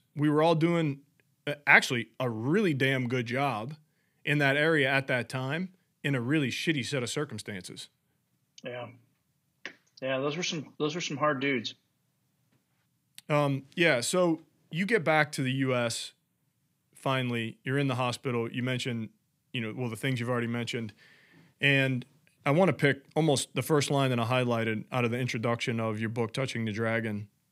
we were all doing actually a really damn good job in that area at that time in a really shitty set of circumstances yeah yeah those were some those were some hard dudes um, yeah, so you get back to the US. Finally, you're in the hospital, you mentioned, you know, well, the things you've already mentioned. And I want to pick almost the first line that I highlighted out of the introduction of your book, Touching the Dragon,